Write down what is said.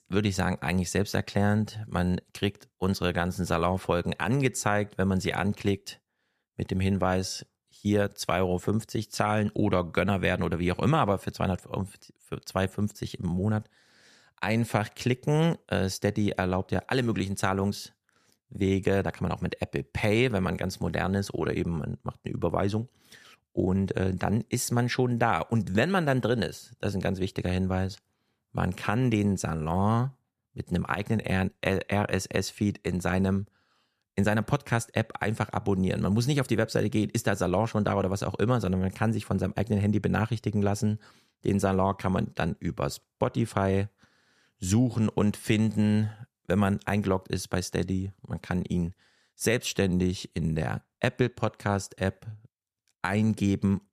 würde ich sagen, eigentlich selbsterklärend. Man kriegt unsere ganzen Salonfolgen angezeigt, wenn man sie anklickt mit dem Hinweis: hier 2,50 Euro zahlen oder Gönner werden oder wie auch immer, aber für 2,50 Euro im Monat. Einfach klicken. Steady erlaubt ja alle möglichen Zahlungs- Wege, da kann man auch mit Apple Pay, wenn man ganz modern ist, oder eben man macht eine Überweisung und äh, dann ist man schon da. Und wenn man dann drin ist, das ist ein ganz wichtiger Hinweis, man kann den Salon mit einem eigenen R- R- RSS-Feed in seinem in seiner Podcast-App einfach abonnieren. Man muss nicht auf die Webseite gehen, ist der Salon schon da oder was auch immer, sondern man kann sich von seinem eigenen Handy benachrichtigen lassen. Den Salon kann man dann über Spotify suchen und finden. Wenn man eingeloggt ist bei Steady, man kann ihn selbstständig in der Apple Podcast App eingeben